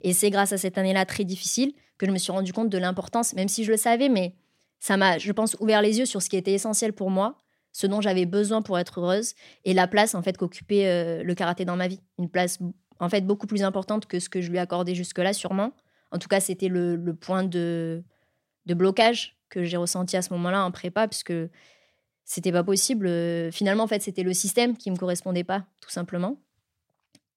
Et c'est grâce à cette année-là très difficile que je me suis rendu compte de l'importance, même si je le savais, mais ça m'a, je pense, ouvert les yeux sur ce qui était essentiel pour moi ce dont j'avais besoin pour être heureuse et la place en fait qu'occupait euh, le karaté dans ma vie une place en fait beaucoup plus importante que ce que je lui accordais jusque-là sûrement en tout cas c'était le, le point de, de blocage que j'ai ressenti à ce moment-là en prépa puisque c'était pas possible finalement en fait c'était le système qui me correspondait pas tout simplement